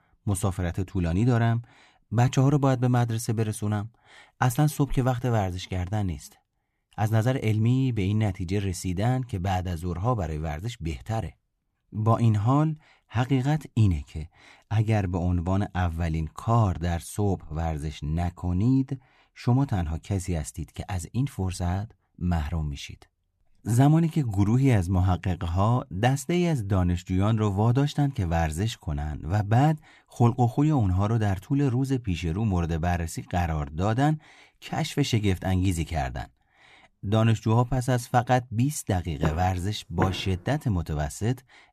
مسافرت طولانی دارم، بچه ها رو باید به مدرسه برسونم. اصلا صبح که وقت ورزش کردن نیست. از نظر علمی به این نتیجه رسیدن که بعد از ظهرها برای ورزش بهتره. با این حال حقیقت اینه که اگر به عنوان اولین کار در صبح ورزش نکنید شما تنها کسی هستید که از این فرصت محروم میشید زمانی که گروهی از محققها دسته ای از دانشجویان را واداشتند که ورزش کنند و بعد خلق و خوی اونها رو در طول روز پیش رو مورد بررسی قرار دادن کشف شگفت انگیزی کردند. دانشجوها پس از فقط 20 دقیقه ورزش با شدت متوسط